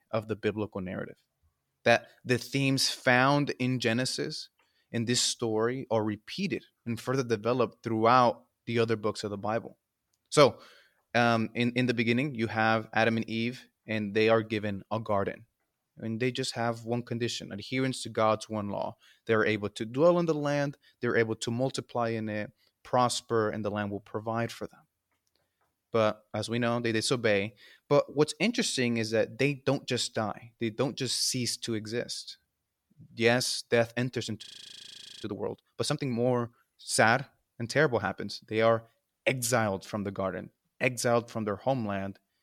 of the biblical narrative that the themes found in genesis in this story are repeated and further developed throughout the other books of the bible so um in, in the beginning you have adam and eve and they are given a garden I and mean, they just have one condition adherence to God's one law. They're able to dwell in the land, they're able to multiply in it, prosper, and the land will provide for them. But as we know, they disobey. But what's interesting is that they don't just die, they don't just cease to exist. Yes, death enters into the world, but something more sad and terrible happens. They are exiled from the garden, exiled from their homeland,